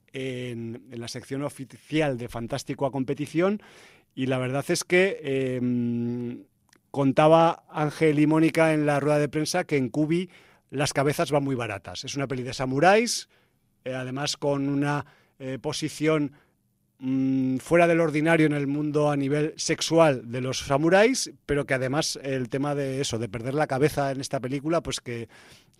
en, en la sección oficial de Fantástico a Competición. Y la verdad es que eh, contaba Ángel y Mónica en la rueda de prensa que en Kubi las cabezas van muy baratas. Es una peli de samuráis. Eh, además, con una eh, posición mmm, fuera del ordinario en el mundo a nivel sexual de los samuráis. Pero que además el tema de eso, de perder la cabeza en esta película, pues que,